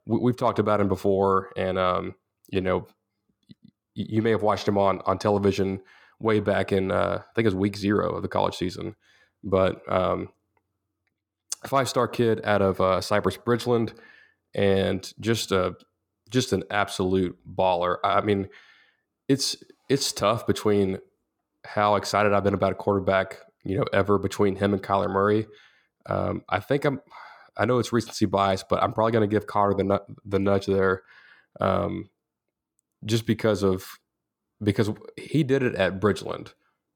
we, we've talked about him before. And, um, you know, y- you may have watched him on, on television way back in, uh, I think it was week zero of the college season. But um, five-star kid out of uh, Cypress Bridgeland. And just, a, just an absolute baller. I, I mean... It's it's tough between how excited I've been about a quarterback you know ever between him and Kyler Murray. Um, I think I'm I know it's recency bias, but I'm probably going to give Connor the nu- the nudge there, um, just because of because he did it at Bridgeland,